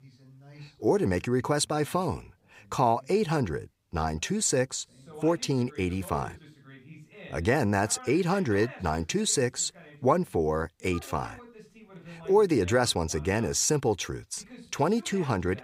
Or to make a request by phone, call 800 926 1485. Again, that's 800 926 1485. Or the address, once again, is Simple Truths, 2200